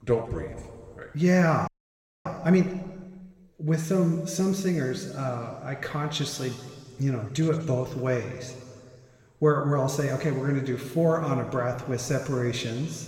don't breathe. Right. Yeah, I mean, with some some singers, uh, I consciously you know do it both ways, where, where I'll say, okay, we're going to do four on a breath with separations,